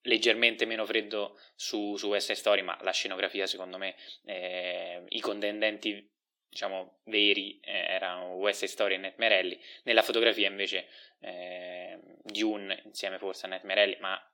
leggermente meno freddo su West Story, ma la scenografia, secondo me, eh, i contendenti, diciamo, veri eh, erano West e Story e Netmerelli. Nella fotografia, invece, eh, Dune, insieme forse a Merelli, ma